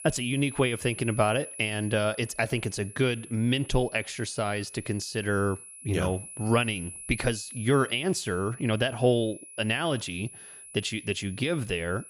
that's a unique way of thinking about it and uh, it's i think it's a good mental exercise to consider you yeah. know running because your answer you know that whole analogy that you that you give there